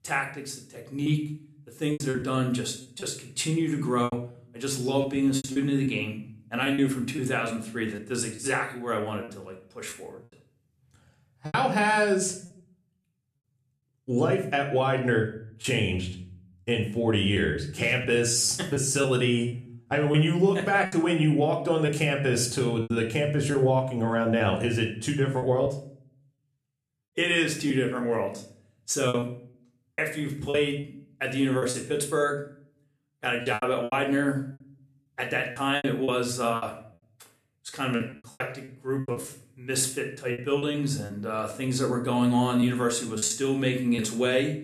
tactics, the technique, the things that are done just, just continue to grow. I just love being a student of the game and i knew from 2003 that this is exactly where i wanted to like push forward to how has life at widener changed in 40 years campus facility i mean when you look back to when you walked on the campus to the campus you're walking around now is it two different worlds it is two different worlds so after you've played at the university of pittsburgh got a job at widener at that time, it was, uh, it was kind of an eclectic group of misfit-type buildings and uh, things that were going on. The university was still making its way.